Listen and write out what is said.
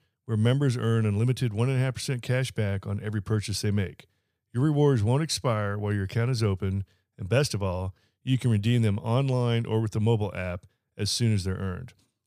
where members earn unlimited 1.5% cash back on every purchase they make. Your rewards won't expire while your account is open, and best of all, you can redeem them online or with the mobile app as soon as they're earned.